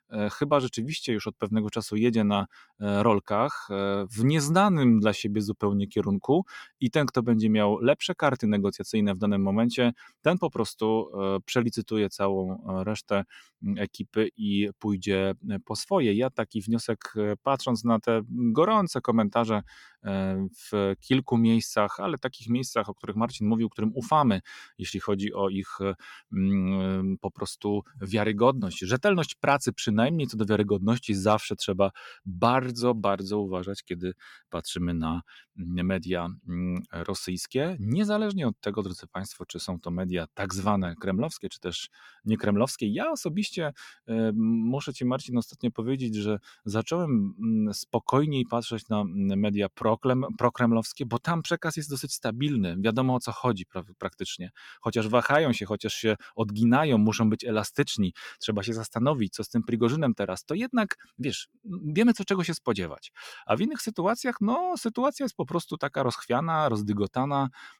chyba rzeczywiście już od pewnego czasu jedzie na rolkach w nieznanym dla siebie zupełnie kierunku i ten, kto będzie miał lepsze karty negocjacyjne w danym momencie, ten po prostu przelicytuje całą resztę ekipy. I pójdzie po swoje. Ja taki wniosek, patrząc na te gorące komentarze, w kilku miejscach, ale takich miejscach o których Marcin mówił, którym ufamy. Jeśli chodzi o ich po prostu wiarygodność, rzetelność pracy, przynajmniej co do wiarygodności zawsze trzeba bardzo, bardzo uważać, kiedy patrzymy na media rosyjskie. Niezależnie od tego drodzy państwo, czy są to media tak zwane kremlowskie, czy też niekremlowskie. Ja osobiście muszę ci Marcin ostatnio powiedzieć, że zacząłem spokojniej patrzeć na media pro. Prokremlowskie, bo tam przekaz jest dosyć stabilny, wiadomo o co chodzi praktycznie. Chociaż wahają się, chociaż się odginają, muszą być elastyczni. Trzeba się zastanowić, co z tym prigorzynem teraz. To jednak, wiesz, wiemy, co czego się spodziewać. A w innych sytuacjach, no, sytuacja jest po prostu taka rozchwiana, rozdygotana